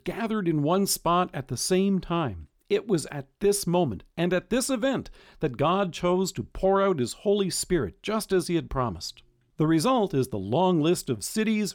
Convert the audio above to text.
gathered in one spot at the same time. It was at this moment, and at this event, that God chose to pour out His Holy Spirit, just as He had promised. The result is the long list of cities,